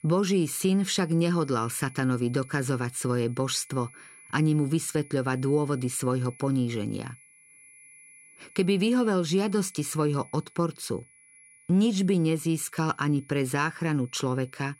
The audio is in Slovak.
Boží syn však nehodlal Satanovi dokazovať svoje božstvo ani mu vysvetľovať dôvody svojho poníženia. Keby vyhovel žiadosti svojho odporcu, nič by nezískal ani pre záchranu človeka,